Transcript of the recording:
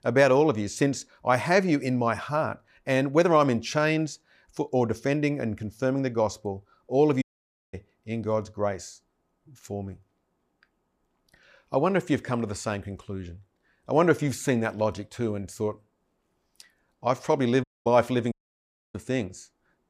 about all of you, since I have you in my heart. And whether I'm in chains for, or defending and confirming the gospel, all of you in God's grace for me. I wonder if you've come to the same conclusion. I wonder if you've seen that logic too and thought, I've probably lived life living of things.